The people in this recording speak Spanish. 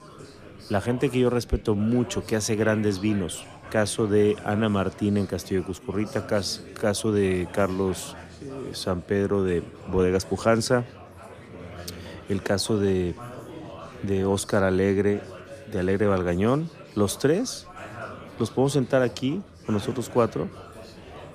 la gente que yo respeto mucho, que hace grandes vinos, caso de Ana Martín en Castillo de Cuscurrita, caso de Carlos. San Pedro de Bodegas Pujanza, el caso de Óscar de Alegre, de Alegre Valgañón. Los tres los podemos sentar aquí con nosotros cuatro.